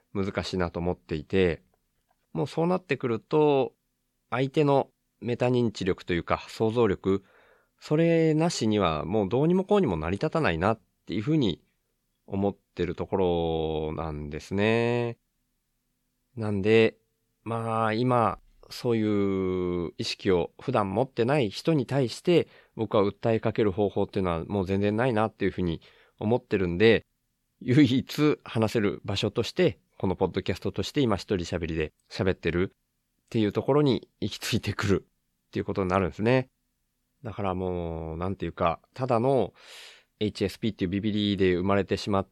難しいなと思っていて、もうそうなってくると、相手のメタ認知力というか想像力、それなしにはもうどうにもこうにも成り立たないなっていうふうに思ってるところなんですね。なんで、まあ今、そういう意識を普段持ってない人に対して僕は訴えかける方法っていうのはもう全然ないなっていうふうに思ってるんで唯一話せる場所としてこのポッドキャストとして今一人喋りで喋ってるっていうところに行き着いてくるっていうことになるんですねだからもう何て言うかただの HSP っていうビビりで生まれてしま